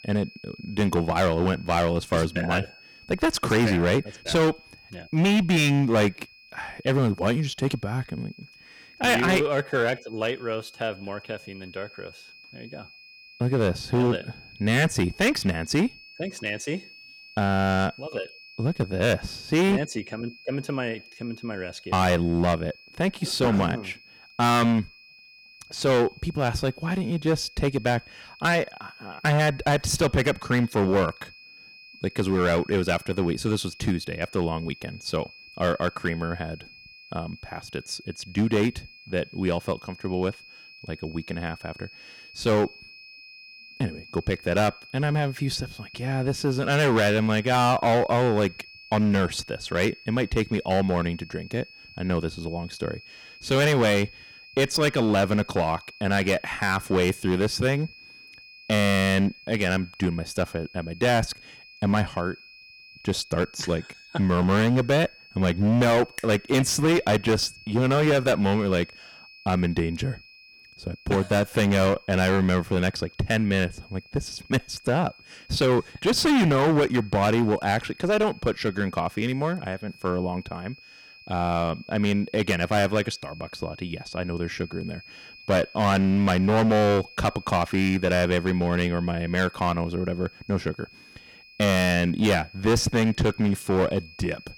and it didn't go viral. It went viral as far it's as bad. my. Like, that's crazy that's right that's so yeah. me being like everyone's why don't you just take it back I'm like I, you I, are correct light roast have more caffeine than dark roast there you go look at this Nailed who it. Nancy thanks Nancy thanks Nancy uh, love it look at this see Nancy coming come into my come into my rescue I love it thank you so much um, so people ask like why didn't you just take it back I I had I had to still pick up cream for work because like, we were out it was after the week so this was tuesday after the long weekend so our, our creamer had um, passed its its due date that we all felt comfortable with like a week and a half after so anyway go pick that up and i'm having a few steps I'm like yeah this isn't and i read it, i'm like I'll, I'll, I'll like i'll nurse this right it might take me all morning to drink it i know this is a long story so anyway it's like 11 o'clock and i get halfway through this thing and again i'm doing my stuff at, at my desk and my heart just starts like murmuring a bit. I'm like, nope. Like instantly, I just you know you have that moment where you're like I'm in danger. So I poured that thing out, and I remember for the next like ten minutes, I'm like, this is messed up. So just so you know, what your body will actually because I don't put sugar in coffee anymore. I haven't for a long time. Uh, I mean, again, if I have like a Starbucks latte, yes, I know there's sugar in there. But on my normal cup of coffee that I have every morning, or my Americanos or whatever, no sugar. And yeah, this thing took me for a dip.